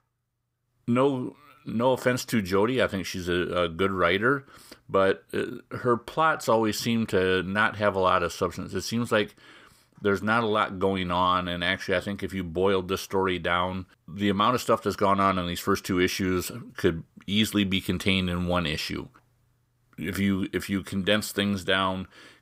no no offense to jodi i think she's a, a good writer but it, her plots always seem to not have a lot of substance it seems like there's not a lot going on and actually I think if you boiled this story down, the amount of stuff that's gone on in these first two issues could easily be contained in one issue. If you if you condense things down,